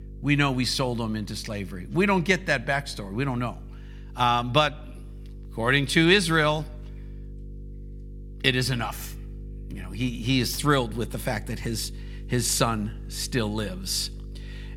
We know we sold him into slavery. We don't get that backstory. We don't know. Um, but according to Israel, it is enough. You know, he he is thrilled with the fact that his his son still lives.